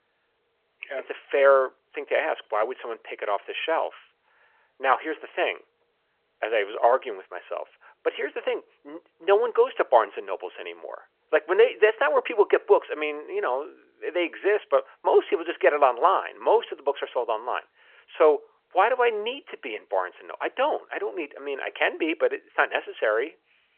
it's yeah. a fair thing to ask why would someone pick it off the shelf now here's the thing as i was arguing with myself but here's the thing N- no one goes to barnes and nobles anymore like when they that's not where people get books i mean you know they exist but most people just get it online most of the books are sold online so why do i need to be in barnes and nobles i don't i don't need i mean i can be but it's not necessary